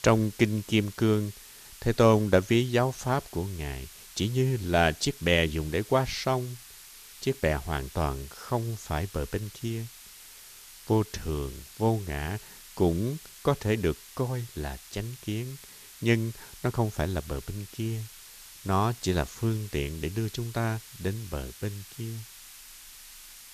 Trong Kinh Kim Cương, Thế Tôn đã ví giáo pháp của Ngài chỉ như là chiếc bè dùng để qua sông. Chiếc bè hoàn toàn không phải bờ bên kia. Vô thường, vô ngã cũng có thể được coi là chánh kiến, nhưng nó không phải là bờ bên kia. Nó chỉ là phương tiện để đưa chúng ta đến bờ bên kia.